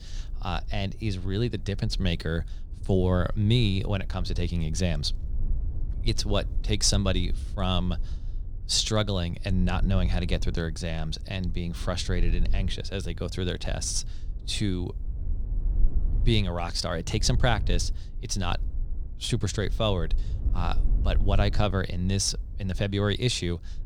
and is really the difference maker for me when it comes to taking exams it's what takes somebody from struggling and not knowing how to get through their exams and being frustrated and anxious as they go through their tests to being a rock star it takes some practice it's not super straightforward uh, but what i cover in this in the february issue